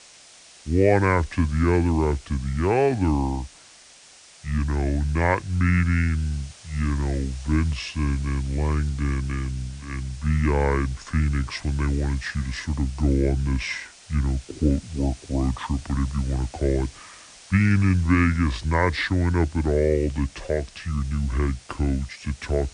one after the other after the other you know, not meeting, you know, Vincent and Langdon and, and BI and Phoenix when they wanted you to sort of go on this, you know, quote, work road trip, whatever you want to call it. Being in Vegas, not showing up at all to talk to your new head coach, to talk